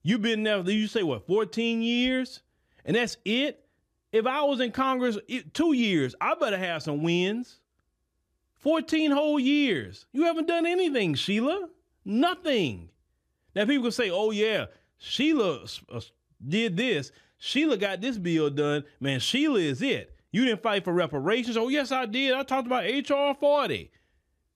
You've been there. You say what? 14 years. And that's it. If I was in Congress it, two years, I better have some wins. 14 whole years. You haven't done anything, Sheila. Nothing. Now, people can say, oh, yeah, Sheila did this. Sheila got this bill done. Man, Sheila is it. You didn't fight for reparations. Oh, yes, I did. I talked about H.R. 40.